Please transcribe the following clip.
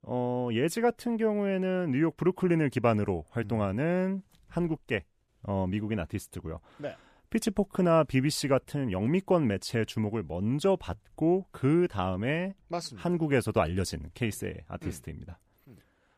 어, 예지 같은 경우에는 뉴욕 브루클린을 기반으로 활동하는 음. 한국계 어, 미국인 아티스트고요. 네. 피치포크나 BBC 같은 영미권 매체의 주목을 먼저 받고 그 다음에 한국에서도 알려진 케이스의 아티스트입니다. 음. 음.